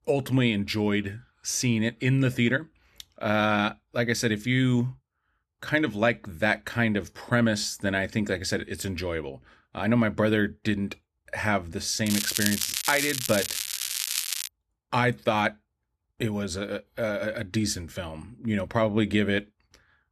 ultimately enjoyed seeing it in the theater. Uh, like I said, if you kind of like that kind of premise, then I think, like I said, it's enjoyable. I know my brother didn't have the same experience as I did but I thought it was a, a, a decent film you know probably give it